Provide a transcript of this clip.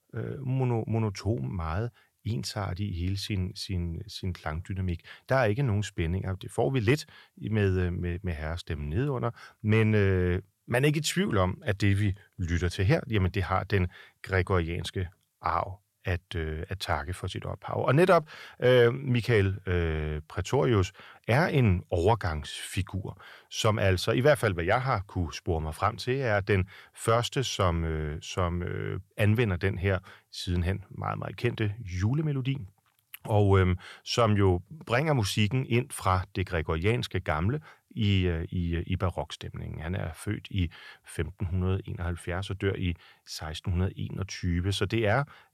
mono, monoton, meget ensartig i hele sin, klangdynamik. Sin, sin Der er ikke nogen spændinger. Det får vi lidt med, med, med herrestemmen nedunder. Men øh, man er ikke i tvivl om, at det, vi lytter til her, jamen, det har den gregorianske arv. At, øh, at takke for sit ophav. Og netop øh, Michael øh, Pretorius er en overgangsfigur, som altså, i hvert fald hvad jeg har kunne spore mig frem til, er den første, som, øh, som øh, anvender den her sidenhen meget, meget kendte julemelodin og øhm, som jo bringer musikken ind fra det gregorianske gamle i, i, i barokstemningen. Han er født i 1571 og dør i 1621, så det er